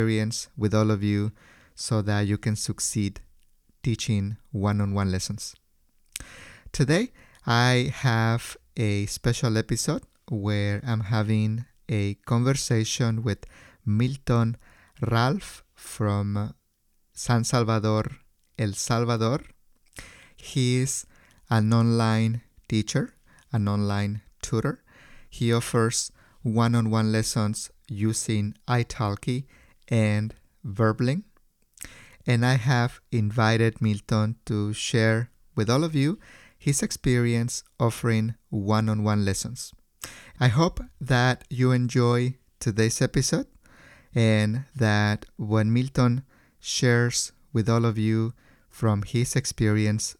with all of you so that you can succeed teaching one on one lessons. Today, I have a special episode where I'm having a conversation with milton ralph from san salvador, el salvador. he is an online teacher, an online tutor. he offers one-on-one lessons using italki and verbling. and i have invited milton to share with all of you his experience offering one-on-one lessons. i hope that you enjoy today's episode. And that when Milton shares with all of you from his experience